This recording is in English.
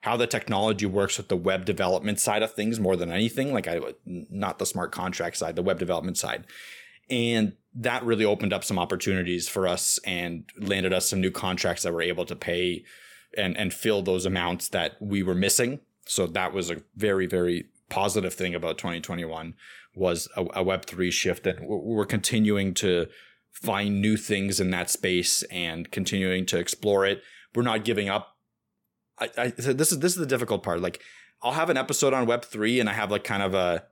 how the technology works with the web development side of things more than anything. Like I, not the smart contract side, the web development side, and that really opened up some opportunities for us and landed us some new contracts that were able to pay and and fill those amounts that we were missing. So that was a very very positive thing about 2021. Was a, a Web three shift that we're continuing to. Find new things in that space and continuing to explore it. We're not giving up. I, I this is this is the difficult part. Like I'll have an episode on web 3 and I have like kind of a